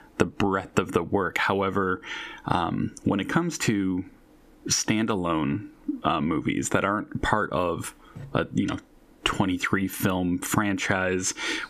The breadth of the work. However, um, when it comes to standalone uh, movies that aren't part of a you know twenty-three film franchise,